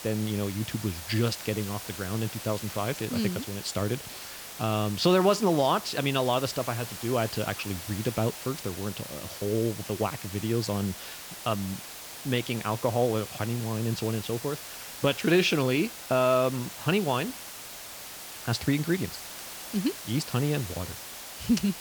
then, you know, YouTube was just getting off the ground in 2005. It, mm-hmm. I think that's when it started. Um, so there wasn't a lot. I mean, a lot of the stuff I had to do, I had to actually read about first. There weren't a whole lack of videos on. Um, Making alcohol or honey wine and so on and so forth. But traditionally, um, honey wine has three ingredients mm-hmm. yeast, honey, and water.